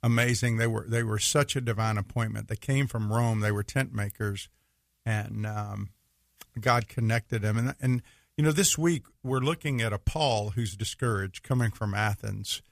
amazing. They were they were such a divine appointment. They came from Rome. They were tent makers, and um, God connected them. And, and you know, this week we're looking at a Paul who's discouraged coming from Athens.